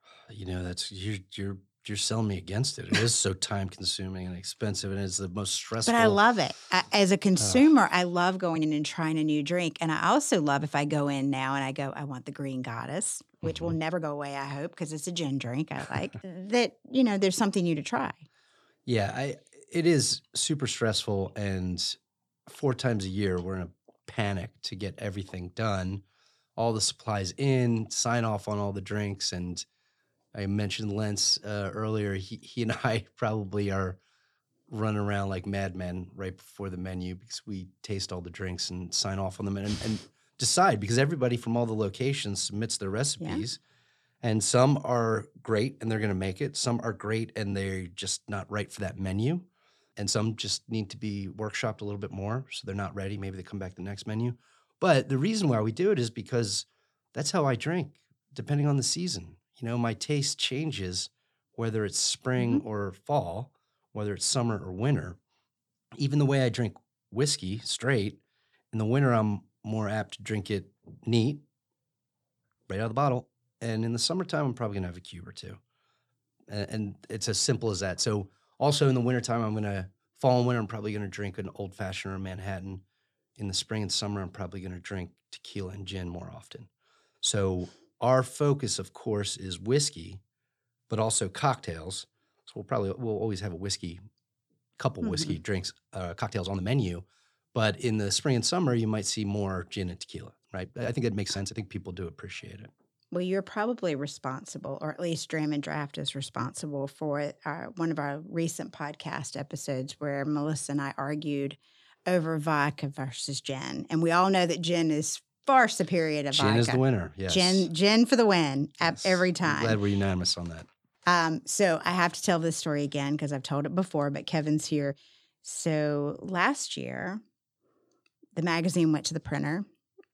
you know that's you're you're you're selling me against it it is so time consuming and expensive and it is the most stressful but i love it I, as a consumer oh. i love going in and trying a new drink and i also love if i go in now and i go i want the green goddess which will mm-hmm. never go away, I hope, because it's a gin drink I like. that, you know, there's something new to try. Yeah, I, it is super stressful. And four times a year, we're in a panic to get everything done, all the supplies in, sign off on all the drinks. And I mentioned Lentz uh, earlier. He, he and I probably are running around like madmen right before the menu because we taste all the drinks and sign off on them. And, and, decide because everybody from all the locations submits their recipes yeah. and some are great and they're going to make it some are great and they're just not right for that menu and some just need to be workshopped a little bit more so they're not ready maybe they come back to the next menu but the reason why we do it is because that's how i drink depending on the season you know my taste changes whether it's spring mm-hmm. or fall whether it's summer or winter even the way i drink whiskey straight in the winter i'm more apt to drink it neat, right out of the bottle. And in the summertime, I'm probably gonna have a cube or two, and it's as simple as that. So, also in the wintertime, I'm gonna fall and winter. I'm probably gonna drink an old fashioned or a Manhattan. In the spring and summer, I'm probably gonna drink tequila and gin more often. So, our focus, of course, is whiskey, but also cocktails. So we'll probably we'll always have a whiskey, couple mm-hmm. whiskey drinks, uh, cocktails on the menu. But in the spring and summer, you might see more gin and tequila, right? I think that makes sense. I think people do appreciate it. Well, you're probably responsible, or at least Dram and Draft is responsible for our, one of our recent podcast episodes where Melissa and I argued over vodka versus gin. And we all know that gin is far superior to gin vodka. Gin is the winner, yes. Gin, gin for the win at yes. every time. I'm glad we're unanimous on that. Um, so I have to tell this story again because I've told it before, but Kevin's here. So last year, the magazine went to the printer